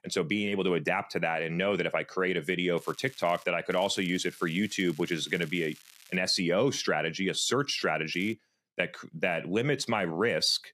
and so being able to adapt to that and know that if i create a video for tiktok that i could also use it for youtube which is going to be a, an seo strategy a search strategy that that limits my risk